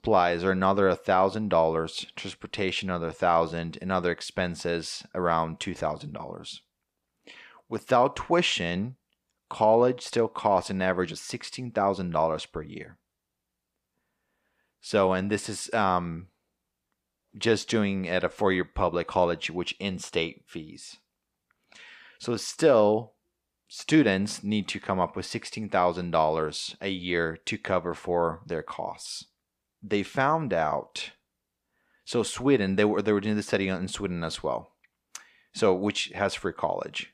are another a $1,000, transportation another 1,000, and other expenses around $2,000. Without tuition, college still costs an average of $16,000 per year. So, and this is um just doing at a four-year public college which in-state fees. So still students need to come up with $16,000 a year to cover for their costs. They found out so Sweden they were they were doing the study in Sweden as well. So which has free college.